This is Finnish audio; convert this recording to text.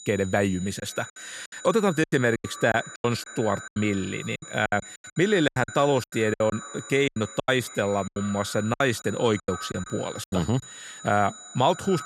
väijymisestä. Otetaan nyt esimerkiksi tämä John Stuart Millin. hän taloustiede on keino taistella muun mm. muassa naisten oikeuksien puolesta. Uh-huh. Malthus